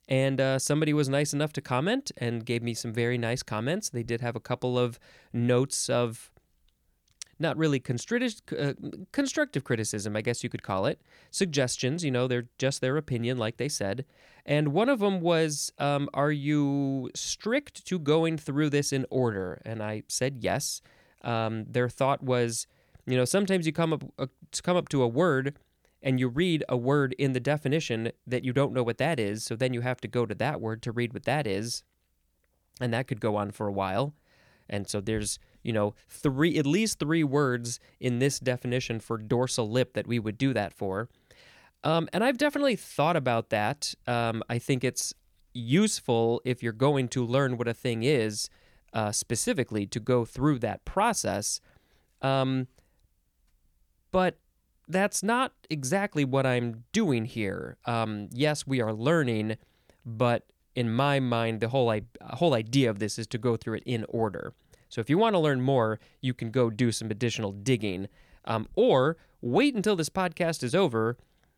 And uh, somebody was nice enough to comment and gave me some very nice comments. They did have a couple of notes of. Not really constricti- uh, constructive criticism, I guess you could call it. Suggestions, you know, they're just their opinion, like they said. And one of them was um, Are you strict to going through this in order? And I said yes. Um, their thought was, you know, sometimes you come up, uh, come up to a word and you read a word in the definition that you don't know what that is. So then you have to go to that word to read what that is. And that could go on for a while. And so there's, you know, three, at least three words in this definition for dorsal lip that we would do that for. Um, and I've definitely thought about that. Um, I think it's useful if you're going to learn what a thing is uh, specifically to go through that process. Um, but that's not exactly what I'm doing here. Um, yes, we are learning, but. In my mind, the whole I- whole idea of this is to go through it in order. So, if you want to learn more, you can go do some additional digging, um, or wait until this podcast is over,